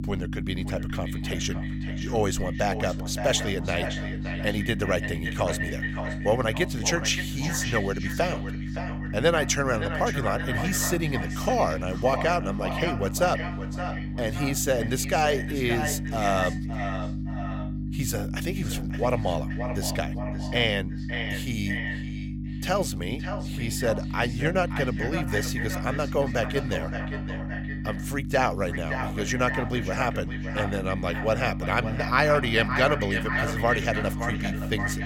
when there could be any type of confrontation. You always want backup, especially at night. And he did the right thing. He calls me there. Well, when I get to the church, he's nowhere to be found. And then I turn around in the parking lot and he's sitting in the car and I walk out and I'm like, hey, what's up? And he said, and this guy is, um, he's a, I think he was from Guatemala, this guy. And he, Tells me, he said, I you're not gonna believe this. He goes, I'm not going back in there. I'm freaked out right now. He goes, You're not gonna believe what happened. And then I'm like, What happened? I'm I already am gonna believe it because I've already had enough creepy things